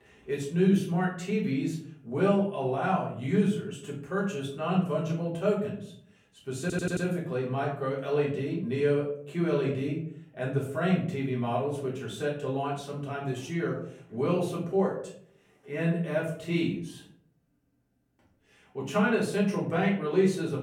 its new smart TVs will allow users to purchase non fungible tokens, specifically micro LED, Neo QLED. And the Frame TV models, which are set to launch sometime this year, will support NFTs. Well, China's central bank releases a